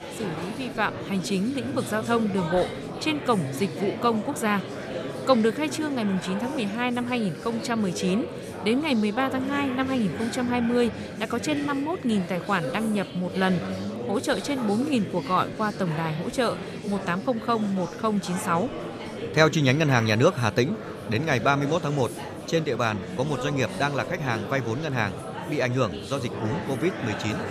xử lý vi phạm hành chính lĩnh vực giao thông đường bộ trên cổng dịch vụ công quốc gia. Cổng được khai trương ngày 9 tháng 12 năm 2019 đến ngày 13 tháng 2 năm 2020 đã có trên 51.000 tài khoản đăng nhập một lần, hỗ trợ trên 4.000 cuộc gọi qua tổng đài hỗ trợ 18001096. Theo chi nhánh ngân hàng nhà nước Hà Tĩnh đến ngày 31 tháng 1 trên địa bàn có một doanh nghiệp đang là khách hàng vay vốn ngân hàng bị ảnh hưởng do dịch cúm COVID-19,